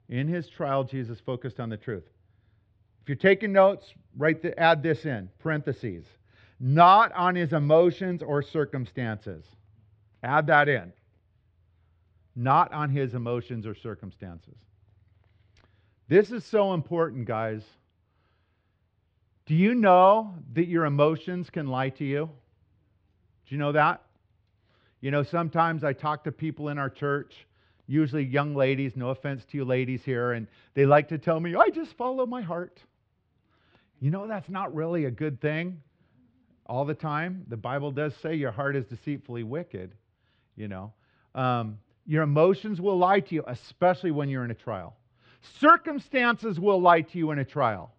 In his trial, Jesus focused on the truth. If you're taking notes, write the, add this in parentheses. Not on his emotions or circumstances. Add that in. Not on his emotions or circumstances. This is so important, guys. Do you know that your emotions can lie to you? Do you know that? You know, sometimes I talk to people in our church, usually young ladies, no offense to you ladies here, and they like to tell me, I just follow my heart. You know, that's not really a good thing all the time. The Bible does say your heart is deceitfully wicked, you know. Um, your emotions will lie to you, especially when you're in a trial. Circumstances will lie to you in a trial.